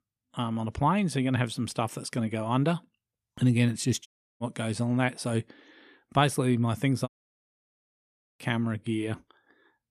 um, on a plane. So you're going to have some stuff that's going to go under. And again, it's just choosing what goes on that. So basically, my things like camera gear